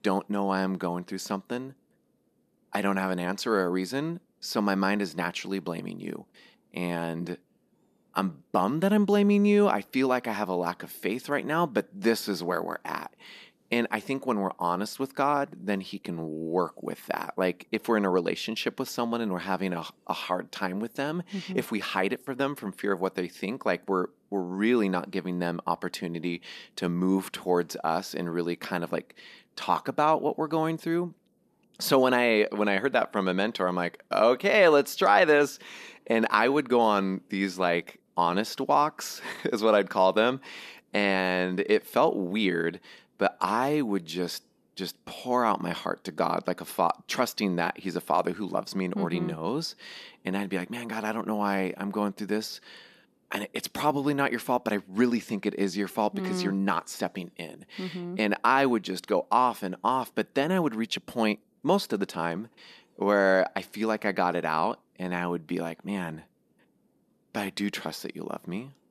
don't know why I'm going through something. I don't have an answer or a reason. So my mind is naturally blaming you. And I'm bummed that I'm blaming you. I feel like I have a lack of faith right now, but this is where we're at. And I think when we're honest with God, then He can work with that. Like if we're in a relationship with someone and we're having a, a hard time with them, mm-hmm. if we hide it for them from fear of what they think, like we're we're really not giving them opportunity to move towards us and really kind of like talk about what we're going through. So when I when I heard that from a mentor, I'm like, okay, let's try this. And I would go on these like honest walks, is what I'd call them, and it felt weird but i would just just pour out my heart to god like a fa- trusting that he's a father who loves me and already mm-hmm. knows and i'd be like man god i don't know why i'm going through this and it's probably not your fault but i really think it is your fault because mm-hmm. you're not stepping in mm-hmm. and i would just go off and off but then i would reach a point most of the time where i feel like i got it out and i would be like man but i do trust that you love me